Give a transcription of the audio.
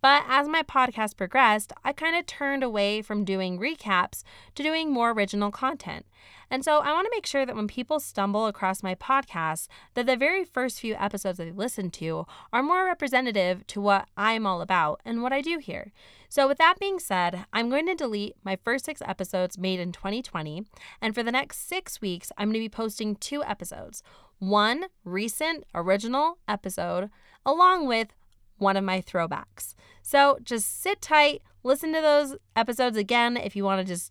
as my podcast progressed, I kind of turned away from doing recaps to doing more original content. And so I want to make sure that when people stumble across my podcast that the very first few episodes they listen to are more representative to what I'm all about and what I do here. So with that being said, I'm going to delete my first 6 episodes made in 2020, and for the next 6 weeks I'm going to be posting two episodes. One recent original episode, along with one of my throwbacks. So just sit tight, listen to those episodes again if you want to just